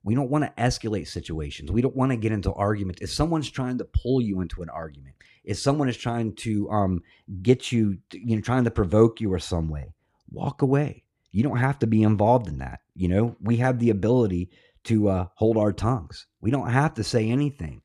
we don't want to escalate situations. We don't want to get into arguments. If someone's trying to pull you into an argument, if someone is trying to um get you, to, you know, trying to provoke you or some way, walk away. You don't have to be involved in that. You know, we have the ability to uh, hold our tongues. We don't have to say anything